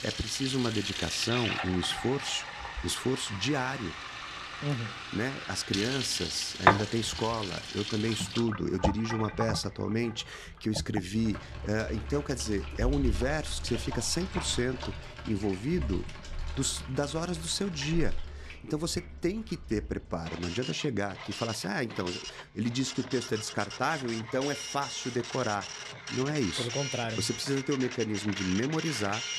é preciso uma dedicação e um esforço, um esforço diário. Uhum. Né? As crianças ainda têm escola, eu também estudo, eu dirijo uma peça atualmente que eu escrevi. Uh, então, quer dizer, é um universo que você fica 100% envolvido. Dos, das horas do seu dia. Então você tem que ter preparo. Não adianta chegar aqui e falar assim, ah, então, ele disse que o texto é descartável, então é fácil decorar. Não é isso. Pelo contrário. Você precisa ter o um mecanismo de memorizar,